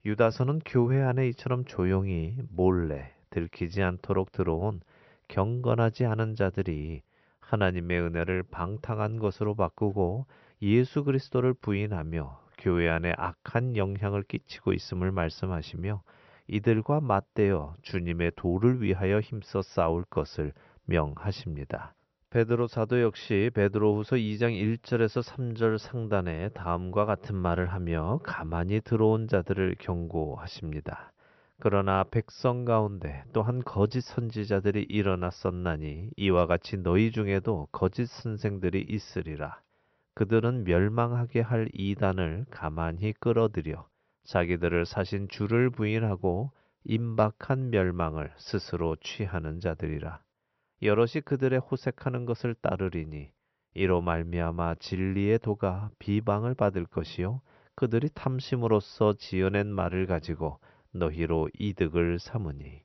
유다서는 교회 안에 이처럼 조용히, 몰래, 들키지 않도록 들어온 경건하지 않은 자들이 하나님의 은혜를 방탕한 것으로 바꾸고. 예수 그리스도를 부인하며 교회 안에 악한 영향을 끼치고 있음을 말씀하시며 이들과 맞대어 주님의 도를 위하여 힘써 싸울 것을 명하십니다. 베드로 사도 역시 베드로후서 2장 1절에서 3절 상단에 다음과 같은 말을 하며 가만히 들어온 자들을 경고하십니다. 그러나 백성 가운데 또한 거짓 선지자들이 일어났었나니 이와 같이 너희 중에도 거짓 선생들이 있으리라. 그들은 멸망하게 할 이단을 가만히 끌어들여 자기들을 사신 주를 부인하고 임박한 멸망을 스스로 취하는 자들이라. 여럿이 그들의 호색하는 것을 따르리니, 이로 말미암아 진리의 도가 비방을 받을 것이요. 그들이 탐심으로써 지어낸 말을 가지고 너희로 이득을 삼으니.